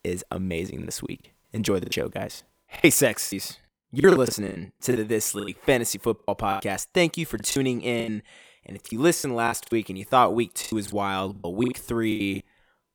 is amazing this week. Enjoy the show, guys. Hey, sexies. You're listening to the This League Fantasy Football Podcast. Thank you for tuning in. And if you listened last week and you thought week two was wild, well, week three